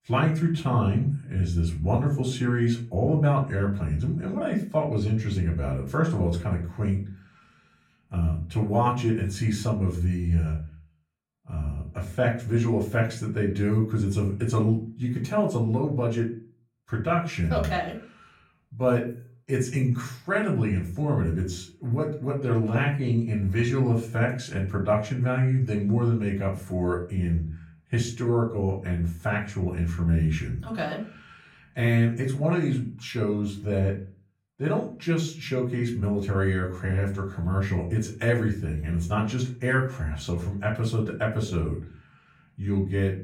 flying through time is this wonderful series all about airplanes and what I thought was interesting about it first of all it's kind of quaint uh, to watch it and see some of the uh, uh, effect visual effects that they do because it's a it's a you could tell it's a low-budget production okay but it's incredibly informative it's what what they're lacking in visual effects and production value they more than make up for in historical and factual information okay and it's one of these shows that they don't just showcase military aircraft or commercial it's everything and it's not just aircraft so from episode to episode you'll get